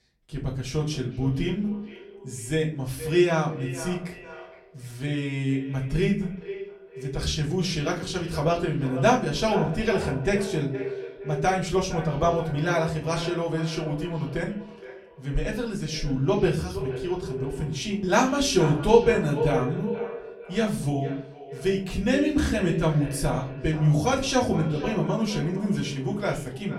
כבקשות של בוטים, זה מפריע, מציק ומטריד, ותחשבו שרק עכשיו התחברתם עם בן אדם וישר הוא ממתיר אליכם טקסט של... 200, 300, 400 מילה על החברה שלו ואיזה שירותים הוא נותן ומעבר לזה שהוא לא בהכרח מכיר אתכם באופן אישי למה שאותו בן אדם יבוא ויקנה ממכם את המוצר במיוחד כשאנחנו מדברים, אמרנו שלינקדאין זה שיווק לעסקים